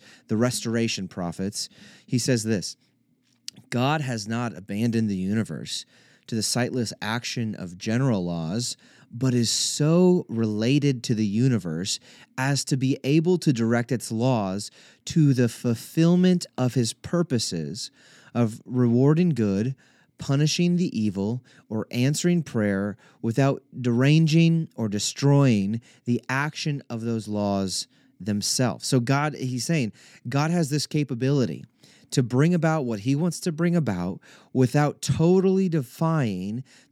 the restoration prophets he says this god has not abandoned the universe to the sightless action of general laws, but is so related to the universe as to be able to direct its laws to the fulfillment of his purposes of rewarding good, punishing the evil, or answering prayer without deranging or destroying the action of those laws themselves. So, God, he's saying, God has this capability. To bring about what he wants to bring about, without totally defying